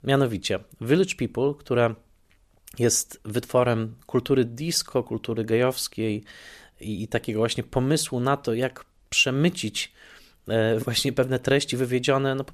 mianowicie Village People, które jest wytworem kultury disco, kultury gejowskiej i, i takiego właśnie pomysłu na to, jak przemycić właśnie pewne treści wywiedzione no, po